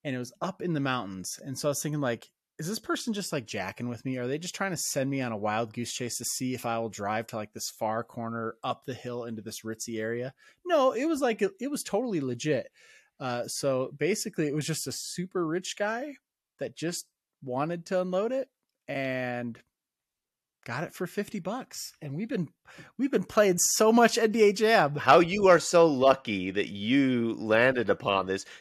and it was up in the mountains. And so I was thinking, like, is this person just like jacking with me? Are they just trying to send me on a wild goose chase to see if I will drive to like this far corner up the hill into this ritzy area? No, it was like it, it was totally legit. Uh, so basically, it was just a super rich guy that just wanted to unload it and. Got it for fifty bucks, and we've been we've been playing so much NBA Jam. How you are so lucky that you landed upon this?